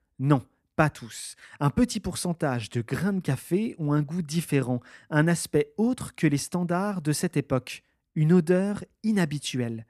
Non, pas tous. Un petit pourcentage de grains de café ont un goût différent, un aspect autre que les standards de cette époque, une odeur inhabituelle.